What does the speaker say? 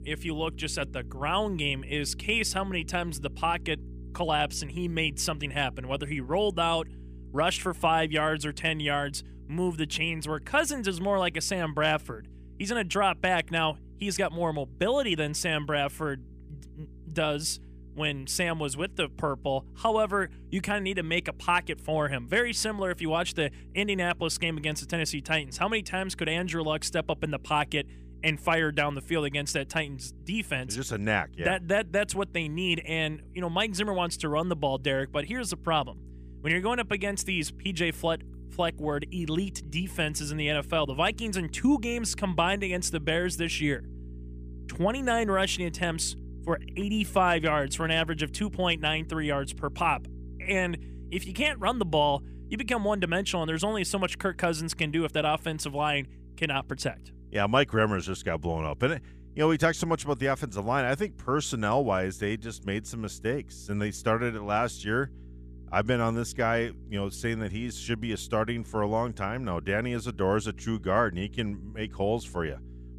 if you look just at the ground game, is Case, how many times the pocket collapsed and he made something happen, whether he rolled out, rushed for five yards or 10 yards, moved the chains, where Cousins is more like a Sam Bradford. He's going to drop back. Now, he's got more mobility than Sam Bradford does. When Sam was with the Purple, however, you kind of need to make a pocket for him. Very similar, if you watch the Indianapolis game against the Tennessee Titans, how many times could Andrew Luck step up in the pocket and fire down the field against that Titans defense? It's just a knack. Yeah, that that that's what they need. And you know, Mike Zimmer wants to run the ball, Derek. But here's the problem: when you're going up against these PJ Fleck, Fleck word elite defenses in the NFL, the Vikings in two games combined against the Bears this year, 29 rushing attempts. For 85 yards, for an average of 2.93 yards per pop. And if you can't run the ball, you become one dimensional, and there's only so much Kirk Cousins can do if that offensive line cannot protect. Yeah, Mike Remmers just got blown up. And, you know, we talked so much about the offensive line. I think personnel wise, they just made some mistakes, and they started it last year. I've been on this guy, you know, saying that he should be a starting for a long time now. Danny is a door, is a true guard, and he can make holes for you.